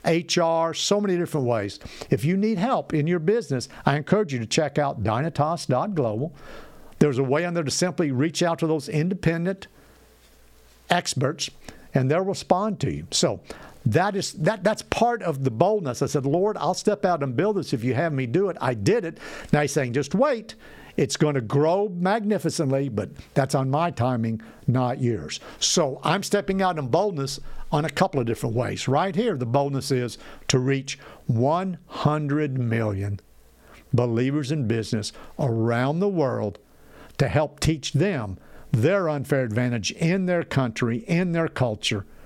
HR, so many different ways. If you need help in your business, I encourage you to check out Dinatos.global. There's a way on there to simply reach out to those independent. Experts, and they'll respond to you. So that is that. That's part of the boldness. I said, Lord, I'll step out and build this if you have me do it. I did it. Now he's saying, just wait. It's going to grow magnificently, but that's on my timing, not yours. So I'm stepping out in boldness on a couple of different ways. Right here, the boldness is to reach 100 million believers in business around the world to help teach them. Their unfair advantage in their country, in their culture,